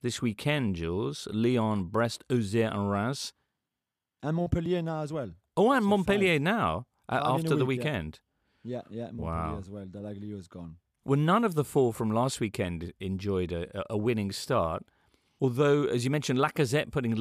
this weekend, Jules. Lyon, Brest, Osez and Reims. And Montpellier now as well. Oh, and so Montpellier fun. now, uh, and after week, the weekend? Yeah, yeah, yeah Montpellier wow. as well. is gone. Well, none of the four from last weekend enjoyed a, a winning start. Although, as you mentioned, Lacazette putting